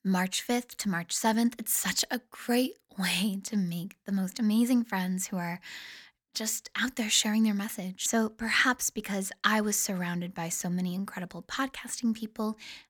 March 5th to March 7th. It's such a great. Way to make the most amazing friends who are just out there sharing their message. So, perhaps because I was surrounded by so many incredible podcasting people,